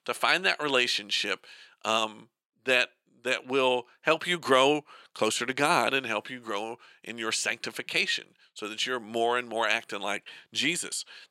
to find that relationship um, that that will help you grow closer to god and help you grow in your sanctification so that you're more and more acting like jesus